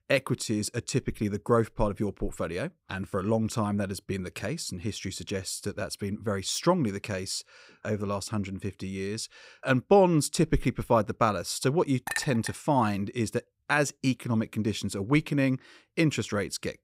equities are typically the growth part of your portfolio. and for a long time, that has been the case. and history suggests that that's been very strongly the case. Over the last 150 years. And bonds typically provide the ballast. So, what you tend to find is that as economic conditions are weakening, interest rates get